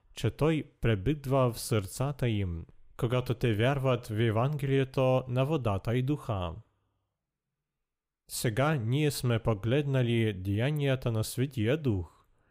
чи той прибитва в серцата їм, Когато те верват в Евангелието на водата и духа. Сега ние сме полета на Святие Дух,